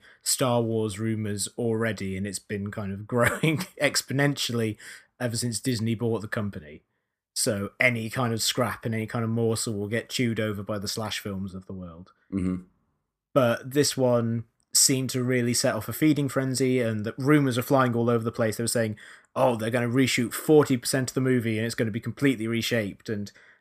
Star Wars rumors already, and it's been kind of growing exponentially ever since Disney bought the company. So any kind of scrap and any kind of morsel will get chewed over by the slash films of the world. Mm-hmm. But this one. Seemed to really set off a feeding frenzy, and that rumors are flying all over the place. They were saying, Oh, they're going to reshoot 40% of the movie and it's going to be completely reshaped. And,